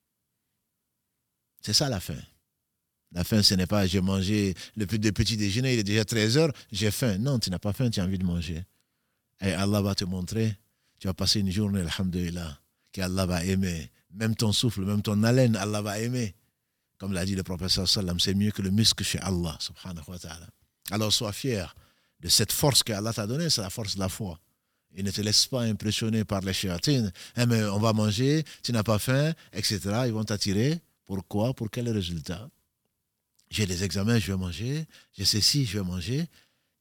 C'est ça la fin. La faim, ce n'est pas, j'ai mangé le petit déjeuner, il est déjà 13h, j'ai faim. Non, tu n'as pas faim, tu as envie de manger. Et Allah va te montrer, tu vas passer une journée, que Allah va aimer, même ton souffle, même ton haleine, Allah va aimer. Comme l'a dit le professeur, Salam, c'est mieux que le muscle chez Allah. Subhanahu wa ta'ala. Alors sois fier de cette force que Allah t'a donnée, c'est la force de la foi. Il ne te laisse pas impressionner par les hey, Mais on va manger, tu n'as pas faim, etc. Ils vont t'attirer. Pourquoi Pour quel résultat j'ai les examens, je vais manger. Je sais si je vais manger.